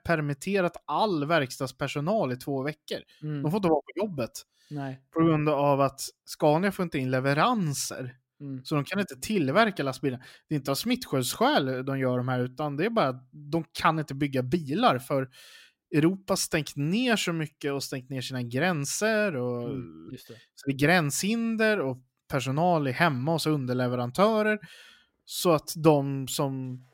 permitterat all verkstadspersonal i två veckor. Mm. De får inte vara på jobbet Nej. på grund av att Scania får inte in leveranser. Mm. Så de kan inte tillverka lastbilar. Det är inte av smittskyddsskäl de gör de här, utan det är bara att de kan inte bygga bilar. För Europa har stängt ner så mycket och stängt ner sina gränser och mm. Just det. Så är det gränshinder och personal är hemma hos underleverantörer. Så att de som